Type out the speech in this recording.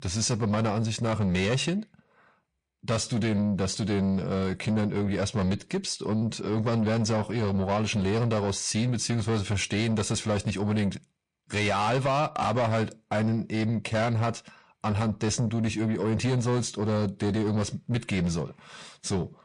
Das ist aber meiner Ansicht nach ein Märchen dass du den, dass du den äh, Kindern irgendwie erstmal mitgibst und irgendwann werden sie auch ihre moralischen Lehren daraus ziehen beziehungsweise verstehen, dass das vielleicht nicht unbedingt real war, aber halt einen eben Kern hat, anhand dessen du dich irgendwie orientieren sollst oder der dir irgendwas mitgeben soll. So